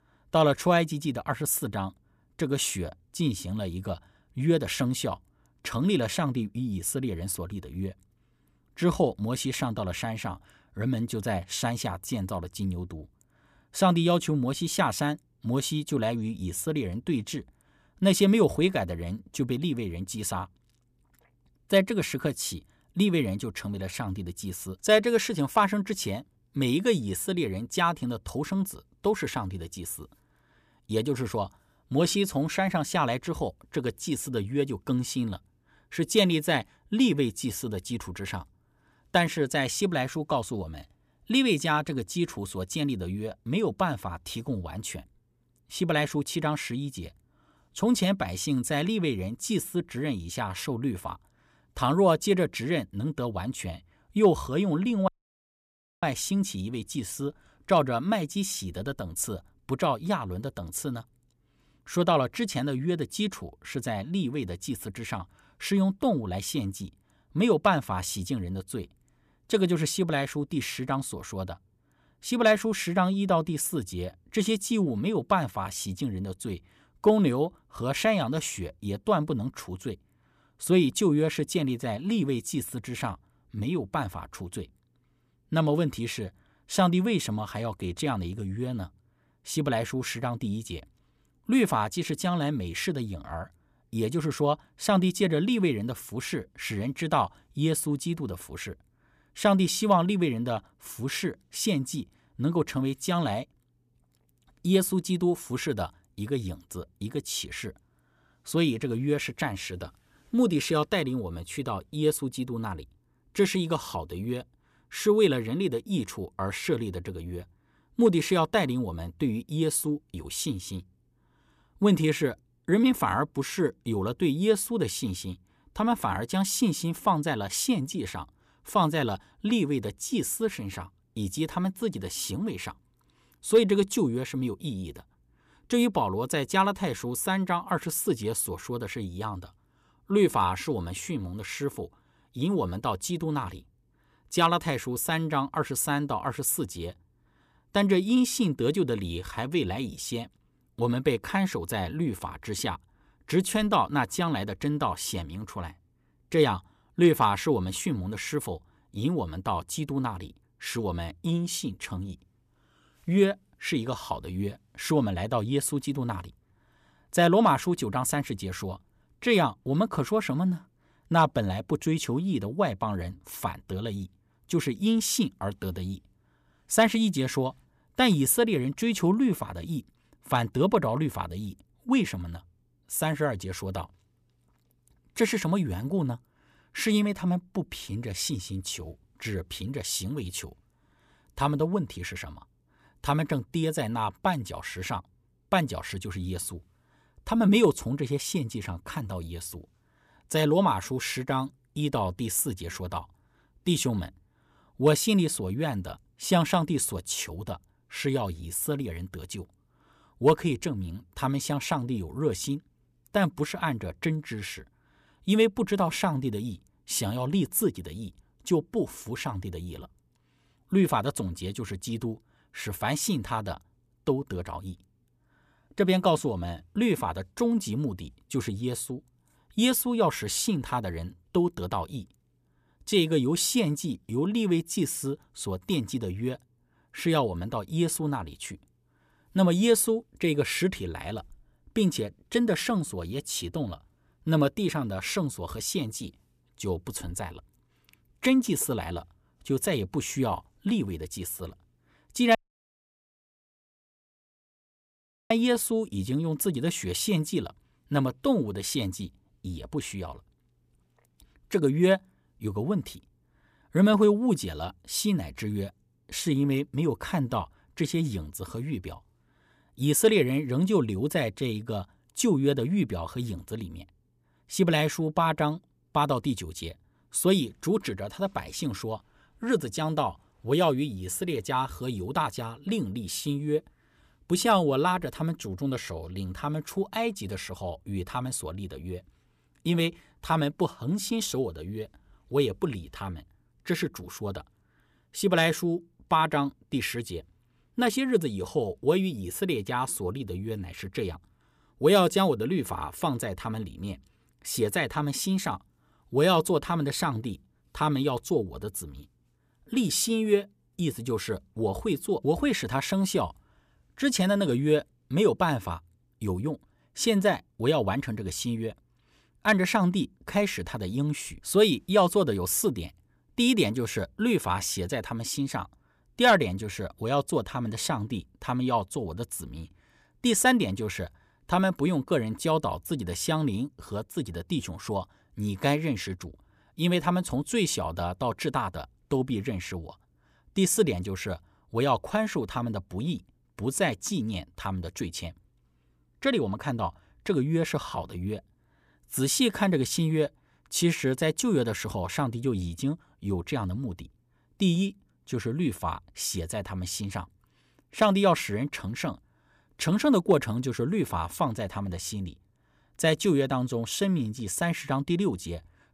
。到了出埃及记的二十四章，这个血进行了一个。约的生效，成立了上帝与以色列人所立的约。之后，摩西上到了山上，人们就在山下建造了金牛犊。上帝要求摩西下山，摩西就来与以色列人对峙。那些没有悔改的人就被立位人击杀。在这个时刻起，立位人就成为了上帝的祭司。在这个事情发生之前，每一个以色列人家庭的头生子都是上帝的祭司，也就是说。摩西从山上下来之后，这个祭司的约就更新了，是建立在立位祭司的基础之上。但是在希伯来书告诉我们，立位家这个基础所建立的约没有办法提供完全。希伯来书七章十一节：从前百姓在立位人祭司职任以下受律法，倘若借着职任能得完全，又何用另外兴起一位祭司，照着麦基喜德的等次，不照亚伦的等次呢？说到了之前的约的基础是在立位的祭祀之上，是用动物来献祭，没有办法洗净人的罪。这个就是希伯来书第十章所说的。希伯来书十章一到第四节，这些祭物没有办法洗净人的罪，公牛和山羊的血也断不能除罪。所以旧约是建立在立位祭祀之上，没有办法除罪。那么问题是，上帝为什么还要给这样的一个约呢？希伯来书十章第一节。律法既是将来美事的影儿，也就是说，上帝借着立位人的服饰，使人知道耶稣基督的服饰。上帝希望立位人的服饰献祭能够成为将来耶稣基督服饰的一个影子、一个启示。所以，这个约是暂时的，目的是要带领我们去到耶稣基督那里。这是一个好的约，是为了人类的益处而设立的。这个约目的是要带领我们对于耶稣有信心。问题是，人民反而不是有了对耶稣的信心，他们反而将信心放在了献祭上，放在了立位的祭司身上，以及他们自己的行为上。所以，这个旧约是没有意义的。这与保罗在加拉泰书三章二十四节所说的是一样的：律法是我们训蒙的师傅，引我们到基督那里。加拉泰书三章二十三到二十四节，但这因信得救的理还未来已先。我们被看守在律法之下，直圈到那将来的真道显明出来。这样，律法是我们迅猛的师傅，引我们到基督那里，使我们因信称义。约是一个好的约，使我们来到耶稣基督那里。在罗马书九章三十节说：“这样，我们可说什么呢？那本来不追求义的外邦人，反得了义，就是因信而得的义。”三十一节说：“但以色列人追求律法的义。”反得不着律法的意，为什么呢？三十二节说道：“这是什么缘故呢？是因为他们不凭着信心求，只凭着行为求。他们的问题是什么？他们正跌在那绊脚石上，绊脚石就是耶稣。他们没有从这些献祭上看到耶稣。在罗马书十章一到第四节说道：弟兄们，我心里所愿的，向上帝所求的，是要以色列人得救。”我可以证明，他们向上帝有热心，但不是按着真知识，因为不知道上帝的意，想要立自己的意，就不服上帝的意了。律法的总结就是基督，使凡信他的都得着意。这边告诉我们，律法的终极目的就是耶稣，耶稣要使信他的人都得到意。这一个由献祭、由立位祭司所奠基的约，是要我们到耶稣那里去。那么耶稣这个实体来了，并且真的圣所也启动了，那么地上的圣所和献祭就不存在了。真祭司来了，就再也不需要立位的祭司了。既然耶稣已经用自己的血献祭了，那么动物的献祭也不需要了。这个约有个问题，人们会误解了西乃之约，是因为没有看到这些影子和预表。以色列人仍旧留在这一个。旧约的预表和影子里面，《希伯来书》八章八到第九节，所以主指着他的百姓说：“日子将到，我要与以色列家和犹大家另立新约，不像我拉着他们祖宗的手领他们出埃及的时候与他们所立的约，因为他们不恒心守我的约，我也不理他们。”这是主说的，《希伯来书》八章第十节。那些日子以后，我与以色列家所立的约乃是这样。我要将我的律法放在他们里面，写在他们心上。我要做他们的上帝，他们要做我的子民。立新约，意思就是我会做，我会使它生效。之前的那个约没有办法有用，现在我要完成这个新约，按照上帝开始他的应许。所以要做的有四点：第一点就是律法写在他们心上；第二点就是我要做他们的上帝，他们要做我的子民；第三点就是。他们不用个人教导自己的乡邻和自己的弟兄说：“你该认识主，因为他们从最小的到至大的都必认识我。”第四点就是我要宽恕他们的不义，不再纪念他们的罪愆。这里我们看到这个约是好的约。仔细看这个新约，其实在旧约的时候，上帝就已经有这样的目的。第一就是律法写在他们心上，上帝要使人成圣。成圣的过程就是律法放在他们的心里，在旧约当中，申命记三十章第六节